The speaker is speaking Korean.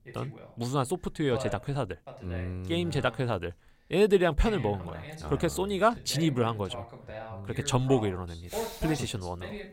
무수한 소프트웨어 제작 회사들, 음. 게임 제작 회사들, 얘들이랑 편을 먹은 거야. 아. 그렇게 소니가 진입을 한 거죠. 음. 그렇게 전복을 일어냅니다. 플레이스테이션